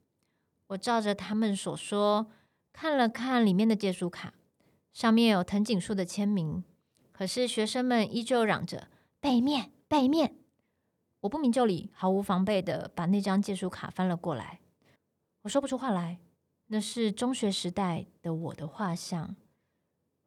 。”我照着他们所说看了看里面的借书卡，上面有藤井树的签名。可是学生们依旧嚷着：“背面，背面。”我不明就里，毫无防备的把那张借书卡翻了过来。我说不出话来，那是中学时代的我的画像。